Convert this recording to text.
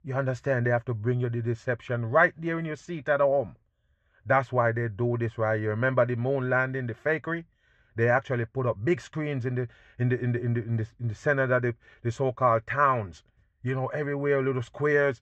you understand they have to bring you the deception right there in your seat at home that's why they do this, right? You remember the moon landing, the fakery? They actually put up big screens in the in the in the, in the in the in the in the in the center of the the so-called towns. You know, everywhere, little squares.